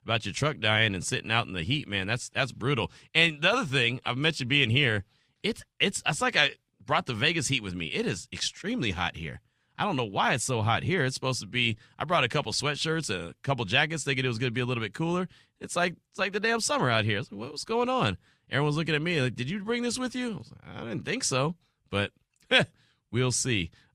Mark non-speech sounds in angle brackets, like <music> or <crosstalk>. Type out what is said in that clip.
about your truck dying and sitting out in the heat. Man, that's that's brutal. And the other thing, I've mentioned being here, it's it's it's like I brought the Vegas heat with me. It is extremely hot here. I don't know why it's so hot here. It's supposed to be, I brought a couple sweatshirts and a couple jackets thinking it was going to be a little bit cooler. It's like it's like the damn summer out here. It's like, what's going on? Everyone's looking at me like, did you bring this with you? I, like, I didn't think so, but. <laughs> We'll see,